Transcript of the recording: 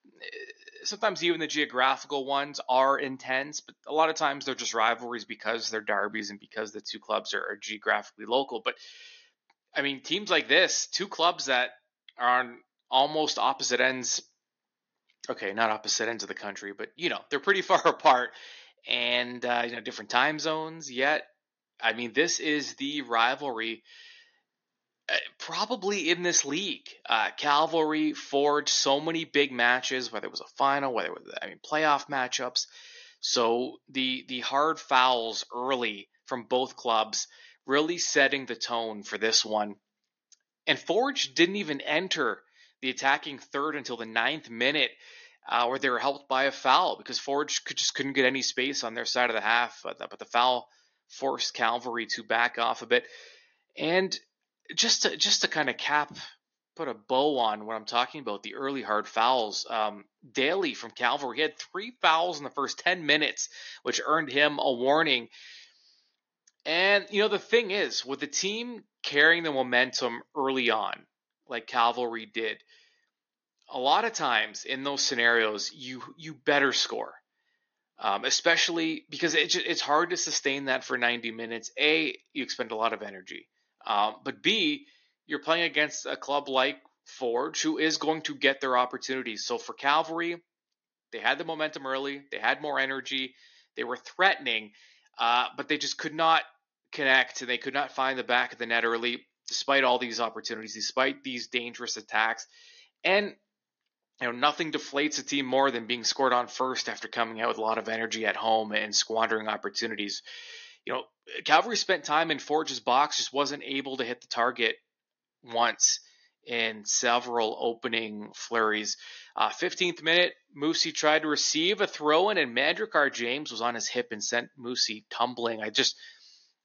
Sometimes, even the geographical ones are intense, but a lot of times they're just rivalries because they're derbies and because the two clubs are geographically local. But I mean, teams like this, two clubs that are on almost opposite ends okay, not opposite ends of the country, but you know, they're pretty far apart and uh, you know, different time zones. Yet, I mean, this is the rivalry probably in this league. Uh, Calvary forged so many big matches, whether it was a final, whether it was, I mean playoff matchups. So the the hard fouls early from both clubs really setting the tone for this one. And Forge didn't even enter the attacking third until the ninth minute, uh, where they were helped by a foul because forge could just couldn't get any space on their side of the half. But the, but the foul forced Calvary to back off a bit. And just to, just to kind of cap, put a bow on what I'm talking about, the early hard fouls, um, daily from Calvary, he had three fouls in the first 10 minutes, which earned him a warning. And, you know, the thing is, with the team carrying the momentum early on, like Calvary did, a lot of times in those scenarios, you, you better score, um, especially because it, it's hard to sustain that for 90 minutes. A, you expend a lot of energy. Um, but B, you're playing against a club like Forge, who is going to get their opportunities. So for Calvary, they had the momentum early, they had more energy, they were threatening, uh, but they just could not connect, and they could not find the back of the net early, despite all these opportunities, despite these dangerous attacks. And you know nothing deflates a team more than being scored on first after coming out with a lot of energy at home and squandering opportunities. You know, Calvary spent time in Forge's box, just wasn't able to hit the target once in several opening flurries. Uh, 15th minute, Moosey tried to receive a throw-in and Mandricar James was on his hip and sent Moosey tumbling. I just,